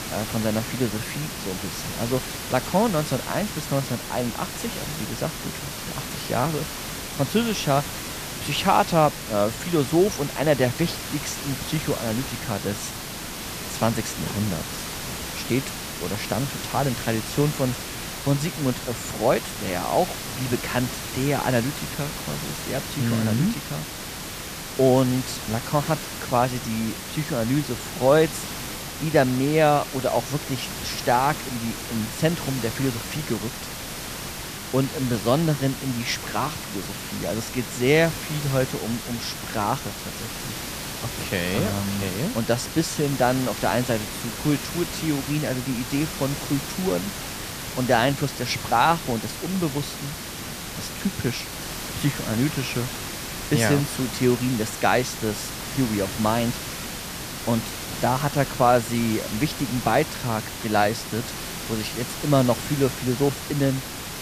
von seiner Philosophie so ein bisschen. Also Lacan 1901 bis 1981, also wie gesagt, gute, gute 80 Jahre, französischer Psychiater, äh, Philosoph und einer der wichtigsten Psychoanalytiker des 20. Jahrhunderts. Steht. Oder stand total in Tradition von, von Sigmund Freud, der ja auch, wie bekannt, der Analytiker quasi ist, der Psychoanalytiker. Mhm. Und Lacan hat quasi die Psychoanalyse Freuds wieder mehr oder auch wirklich stark in, die, in das Zentrum der Philosophie gerückt. Und im Besonderen in die Sprachphilosophie. Also es geht sehr viel heute um, um Sprache tatsächlich. Okay, ähm, okay. Und das bis hin dann auf der einen Seite zu Kulturtheorien, also die Idee von Kulturen und der Einfluss der Sprache und des Unbewussten, der, das typisch psychoanalytische, bis ja. hin zu Theorien des Geistes, Theory of Mind. Und da hat er quasi einen wichtigen Beitrag geleistet, wo sich jetzt immer noch viele PhilosophInnen